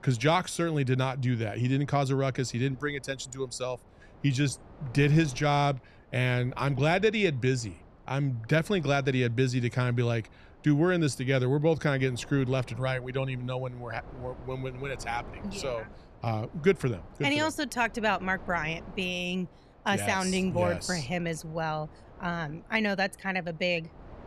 Jock certainly did not do that. He didn't cause a ruckus. He didn't bring attention to himself. He just did his job. And I'm glad that he had busy. I'm definitely glad that he had busy to kind of be like, "Dude, we're in this together. We're both kind of getting screwed left and right. We don't even know when we're ha- when when when it's happening." Yeah. So uh, good for them. Good and he them. also talked about Mark Bryant being a yes. sounding board yes. for him as well. Um, I know that's kind of a big.